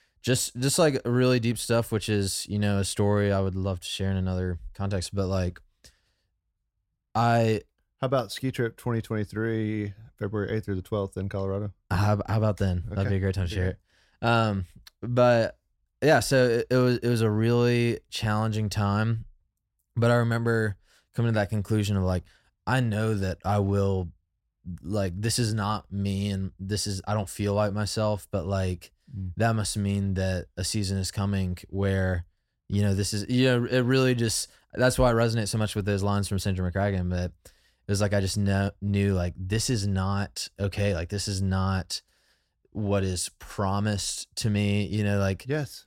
just just like really deep stuff, which is you know a story I would love to share in another context. But like, I how about ski trip twenty twenty three February eighth through the twelfth in Colorado? Uh, how about then? That'd okay. be a great time to yeah. share it. Um, but yeah, so it, it was it was a really challenging time. But I remember coming to that conclusion of like, I know that I will, like, this is not me and this is, I don't feel like myself, but like, mm-hmm. that must mean that a season is coming where, you know, this is, you know, it really just, that's why I resonate so much with those lines from Sandra McCracken. But it was like, I just know, knew, like, this is not okay. Like, this is not what is promised to me, you know, like, yes.